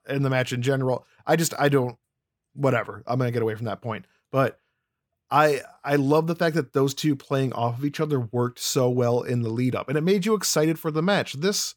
and the match in general, I just I don't whatever. I'm gonna get away from that point. But I I love the fact that those two playing off of each other worked so well in the lead up and it made you excited for the match. This